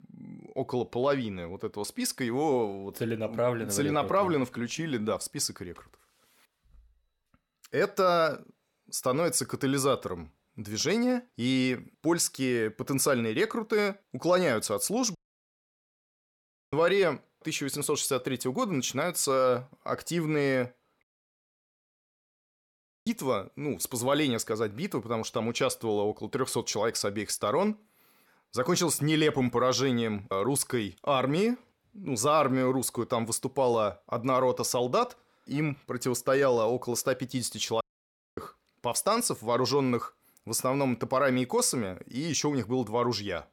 Около половины вот этого списка Его вот, целенаправленно рекрута. включили да, в список рекрутов Это становится катализатором движения И польские потенциальные рекруты Уклоняются от службы январе... 1863 года начинаются активные битва, ну, с позволения сказать битва, потому что там участвовало около 300 человек с обеих сторон, закончилась нелепым поражением русской армии. Ну, за армию русскую там выступала одна рота солдат. Им противостояло около 150 человек польских повстанцев, вооруженных в основном топорами и косами, и еще у них было два ружья.